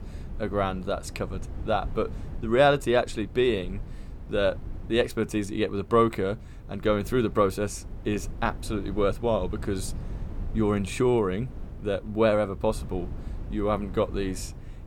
a grand that's covered that. But the reality actually being that the expertise that you get with a broker and going through the process is absolutely worthwhile because you're ensuring that wherever possible you haven't got these